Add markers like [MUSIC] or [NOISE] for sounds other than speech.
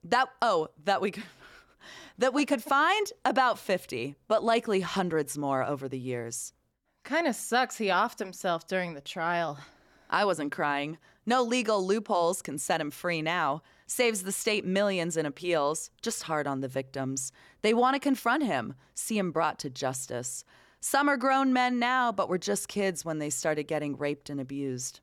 That oh, that we [LAUGHS] that we could find about 50, but likely hundreds more over the years. Kinda of sucks he offed himself during the trial. I wasn't crying. No legal loopholes can set him free now. Saves the state millions in appeals. Just hard on the victims. They want to confront him, see him brought to justice. Some are grown men now, but were just kids when they started getting raped and abused.